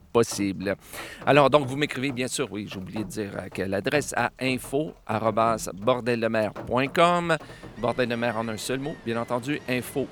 possible. Alors, donc, vous m'écrivez, bien sûr, oui, j'ai oublié de dire qu'elle adresse à info@bordelemer.com, Bordelemer en un seul mot, bien entendu, info